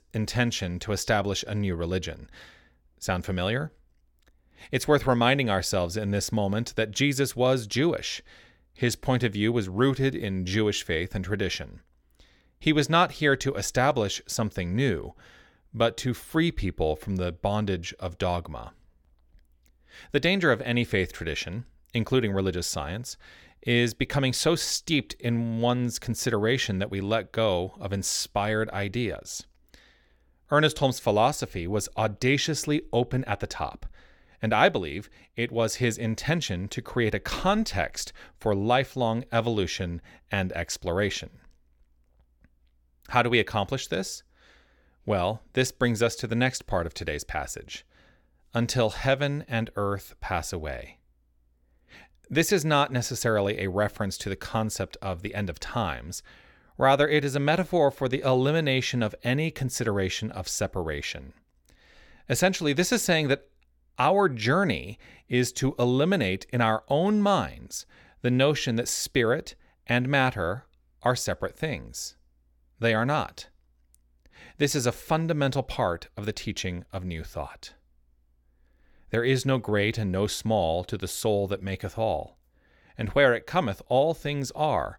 intention to establish a new religion. Sound familiar? It's worth reminding ourselves in this moment that Jesus was Jewish. His point of view was rooted in Jewish faith and tradition. He was not here to establish something new, but to free people from the bondage of dogma. The danger of any faith tradition, including religious science, is becoming so steeped in one's consideration that we let go of inspired ideas. Ernest Holmes' philosophy was audaciously open at the top, and I believe it was his intention to create a context for lifelong evolution and exploration. How do we accomplish this? Well, this brings us to the next part of today's passage Until heaven and earth pass away. This is not necessarily a reference to the concept of the end of times. Rather, it is a metaphor for the elimination of any consideration of separation. Essentially, this is saying that our journey is to eliminate in our own minds the notion that spirit and matter are separate things. They are not. This is a fundamental part of the teaching of new thought. There is no great and no small to the soul that maketh all. And where it cometh, all things are,